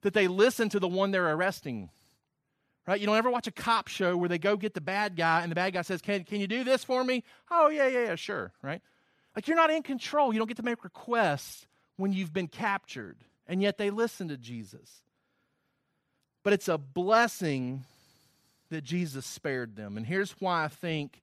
that they listen to the one they're arresting. Right? you don't ever watch a cop show where they go get the bad guy and the bad guy says can, can you do this for me oh yeah yeah yeah sure right like you're not in control you don't get to make requests when you've been captured and yet they listen to jesus but it's a blessing that jesus spared them and here's why i think